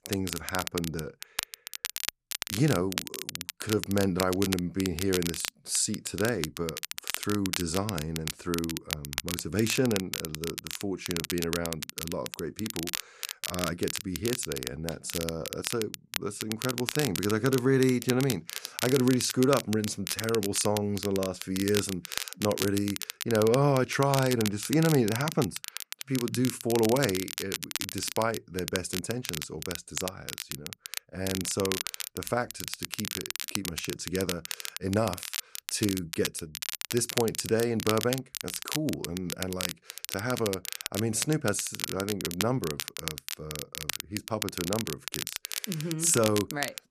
things have happened that, you know, could have meant that I wouldn't have been here in this seat today. But through design and through um, motivation and uh, the the fortune of being around a lot of great people. Uh, I get to be here today and that's uh that's a that's an incredible thing because I got to really, do you know what I mean? I got to really screwed up and written some terrible songs in the last few years and not really, you know, oh, I tried and just, you know what I mean? It happens. People do fall away despite their best intentions or best desires, you know? And so the fact is to keep it keep my shit together enough to get to this point today in Burbank, that's cool, and and like to have a. I mean, Snoop has, I think, a number of of uh, of he's Papa to a number of kids. Mm-hmm. So